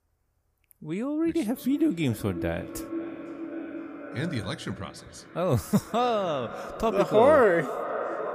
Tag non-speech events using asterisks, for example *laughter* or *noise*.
We already have video games for that. And the election process. Oh, *laughs* topic. Uh,